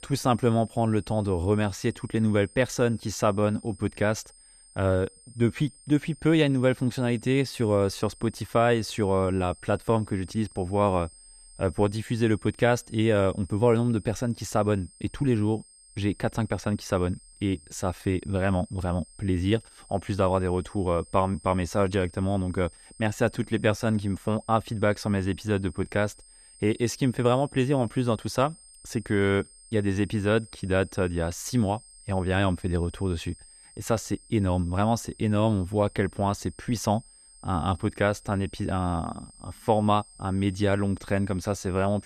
tout simplement prendre le temps de remercier toutes les nouvelles personnes qui s'abonnent au podcast. Euh, depuis, depuis peu, il y a une nouvelle fonctionnalité sur, euh, sur Spotify, sur euh, la plateforme que j'utilise pour voir euh, pour diffuser le podcast et euh, on peut voir le nombre de personnes qui s'abonnent. Et tous les jours, j'ai 4-5 personnes qui s'abonnent. Et ça fait vraiment, vraiment plaisir. En plus d'avoir des retours par, par message directement. Donc, euh, merci à toutes les personnes qui me font un feedback sur mes épisodes de podcast. Et, et ce qui me fait vraiment plaisir en plus dans tout ça, c'est que il y a des épisodes qui datent d'il y a six mois. Et on vient et on me fait des retours dessus. Et ça, c'est énorme. Vraiment, c'est énorme. On voit à quel point c'est puissant. Un, un podcast, un, épi- un, un format, un média long-train comme ça, c'est vraiment